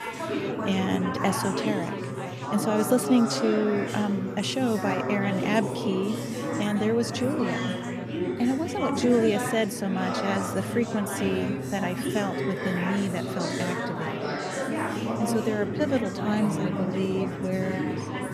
and esoteric and so i was listening to um, a show by aaron abkey and there was julia and it wasn't what julia said so much as the frequency that i felt within me that felt activated and so there are pivotal times i believe where